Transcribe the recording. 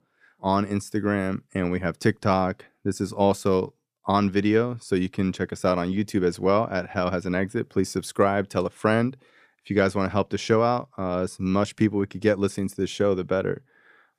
on instagram and we have tiktok this is also on video so you can check us out on youtube as well at hell has an exit please subscribe tell a friend if you guys want to help the show out, uh, as much people we could get listening to the show, the better.